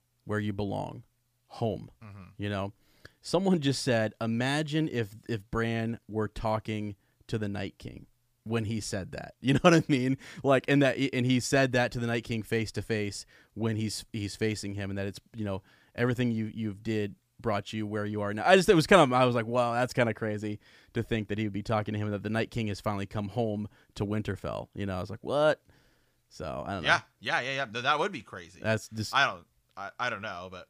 where you belong home mm-hmm. you know someone just said imagine if if bran were talking to the night king when he said that you know what i mean like in that and he said that to the night king face to face when he's he's facing him and that it's you know everything you you've did Brought you where you are now. I just it was kind of. I was like, well, that's kind of crazy to think that he would be talking to him. and That the Night King has finally come home to Winterfell. You know, I was like, what? So I don't know. Yeah, yeah, yeah, yeah. No, that would be crazy. That's just. I don't. I, I don't know. But